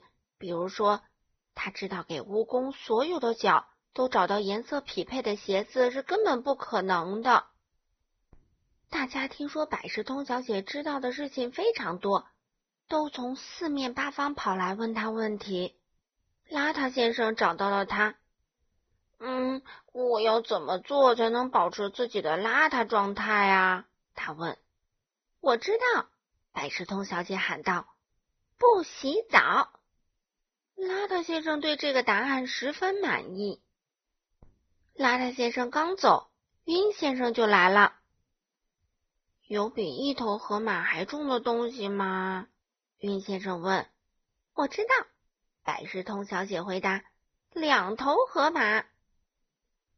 。比如说，他知道给蜈蚣所有的脚都找到颜色匹配的鞋子是根本不可能的。大家听说百事通小姐知道的事情非常多，都从四面八方跑来问他问题。邋遢先生找到了他，嗯，我要怎么做才能保持自己的邋遢状态啊？他问。我知道，百事通小姐喊道，不洗澡。邋遢先生对这个答案十分满意。邋遢先生刚走，晕先生就来了。“有比一头河马还重的东西吗？”晕先生问。“我知道。”百事通小姐回答。“两头河马。